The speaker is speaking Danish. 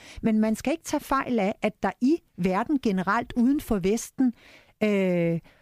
Men man skal ikke tage fejl af, at der i verden generelt uden for Vesten